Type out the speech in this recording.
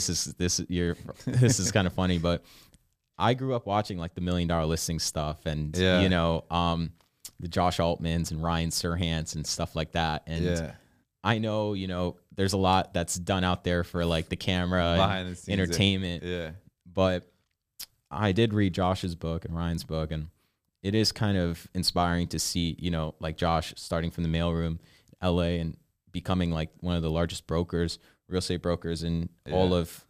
is this your this is kind of funny, but. I grew up watching like the million dollar listing stuff, and yeah. you know, um, the Josh Altmans and Ryan Sirhans and stuff like that. And yeah. I know, you know, there is a lot that's done out there for like the camera Behind and entertainment. Yeah, but I did read Josh's book and Ryan's book, and it is kind of inspiring to see, you know, like Josh starting from the mailroom in LA and becoming like one of the largest brokers, real estate brokers in yeah. all of